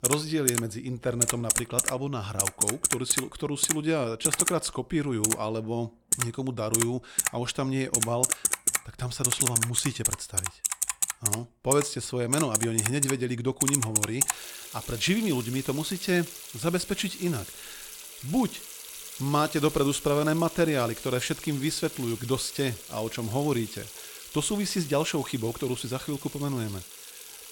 rozdiel je medzi internetom napríklad alebo nahrávkou, ktorú si, ktorú si ľudia častokrát skopírujú alebo niekomu darujú a už tam nie je obal, tak tam sa doslova musíte predstaviť. Áno, povedzte svoje meno, aby oni hneď vedeli, kto ku ním hovorí a pred živými ľuďmi to musíte zabezpečiť inak. Buď máte dopredu spravené materiály, ktoré všetkým vysvetľujú, kto ste a o čom hovoríte. To súvisí s ďalšou chybou, ktorú si za chvíľku pomenujeme.